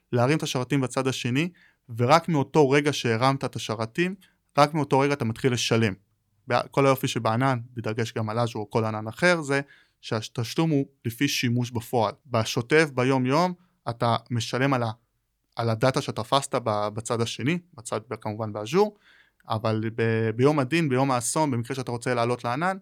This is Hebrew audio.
להרים את השרתים בצד השני, ורק מאותו רגע שהרמת את השרתים, רק מאותו רגע אתה מתחיל לשלם. כל היופי שבענן, בדגש גם על או כל ענן אחר, זה שהתשלום הוא לפי שימוש בפועל. בשוטף, ביום יום, אתה משלם על, ה- על הדאטה שתפסת בצד השני, בצד כמובן באג'ור, אבל ב- ביום הדין, ביום האסון, במקרה שאתה רוצה לעלות לענן,